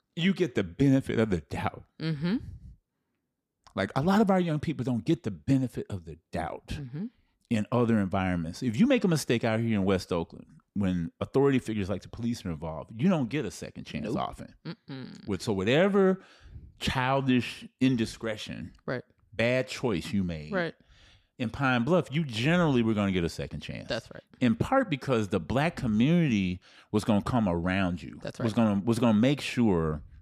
you get the benefit of the doubt mm-hmm. like a lot of our young people don't get the benefit of the doubt mm-hmm. in other environments if you make a mistake out here in west oakland when authority figures like the police are involved, you don't get a second chance nope. often with, so whatever childish indiscretion, right? Bad choice you made right. in Pine Bluff, you generally were going to get a second chance. That's right. In part because the black community was going to come around. You That's right. was going to, was going to make sure